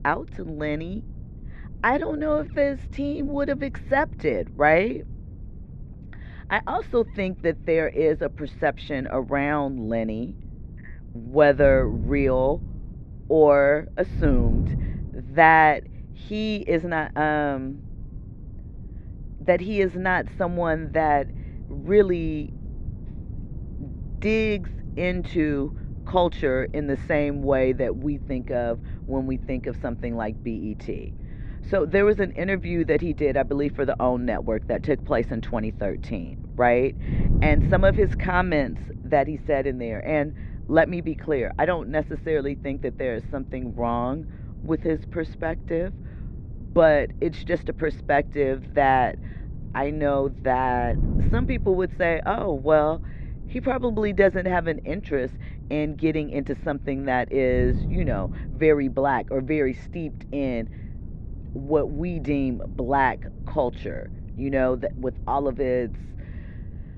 out to Lenny, I don't know if his team would have accepted, right? I also think that there is a perception around Lenny, whether real or assumed, that he is not um that he is not someone that really Digs into culture in the same way that we think of when we think of something like BET. So, there was an interview that he did, I believe, for the Own Network that took place in 2013, right? And some of his comments that he said in there, and let me be clear, I don't necessarily think that there is something wrong with his perspective, but it's just a perspective that I know that some people would say, oh, well, he probably doesn't have an interest in getting into something that is, you know, very black or very steeped in what we deem black culture, you know, that with all of its